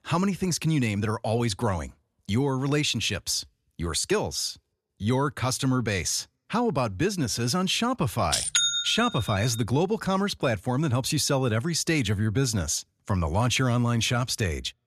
How many things can you name that are always growing? Your relationships, your skills, your customer base. How about businesses on Shopify? Shopify is the global commerce platform that helps you sell at every stage of your business from the launch your online shop stage